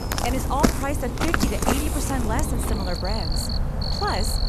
And is all priced at 50 to 80% less than similar brands. Plus,